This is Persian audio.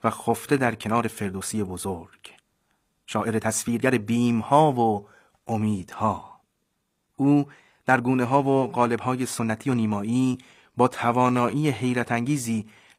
و خفته در کنار فردوسی بزرگ شاعر تصویرگر بیم ها و امیدها او در گونه ها و قالب های سنتی و نیمایی با توانایی حیرت انگیزی